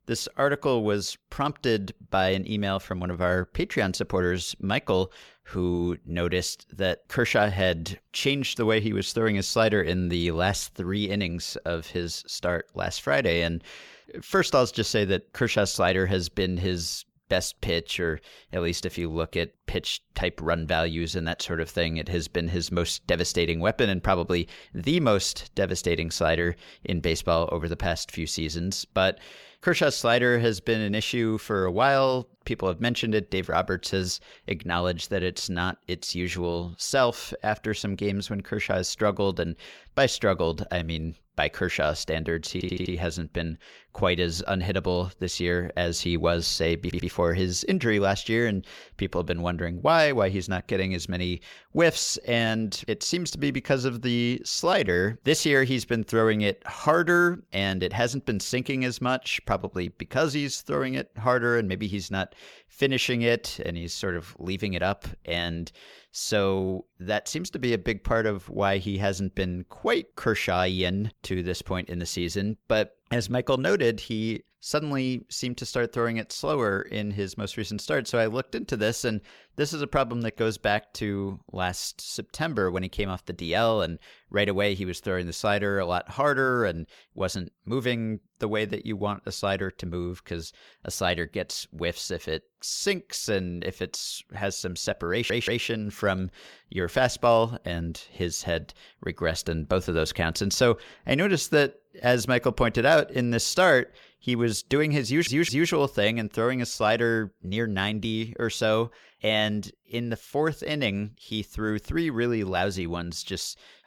this article was prompted by an email from one of our Patreon supporters, Michael, who noticed that Kershaw had changed the way he was throwing his slider in the last three innings of his start last Friday. And first, all, I'll just say that Kershaw's slider has been his. Best pitch, or at least if you look at pitch type run values and that sort of thing, it has been his most devastating weapon and probably the most devastating slider in baseball over the past few seasons. But Kershaw's slider has been an issue for a while. People have mentioned it. Dave Roberts has acknowledged that it's not its usual self after some games when Kershaw has struggled and. By struggled, I mean by Kershaw standards, he hasn't been quite as unhittable this year as he was, say, before his injury last year. And people have been wondering why, why he's not getting as many whiffs. And it seems to be because of the slider. This year, he's been throwing it harder and it hasn't been sinking as much, probably because he's throwing it harder and maybe he's not finishing it and he's sort of leaving it up. And so. That seems to be a big part of why he hasn't been quite Kershawian to this point in the season. But as Michael noted, he. Suddenly seemed to start throwing it slower in his most recent start. So I looked into this, and this is a problem that goes back to last September when he came off the DL. And right away, he was throwing the slider a lot harder and wasn't moving the way that you want a slider to move because a slider gets whiffs if it sinks and if it has some separation from your fastball. And his head regressed in both of those counts. And so I noticed that, as Michael pointed out in this start, he was doing his usual thing and throwing a slider near 90 or so. And in the fourth inning, he threw three really lousy ones, just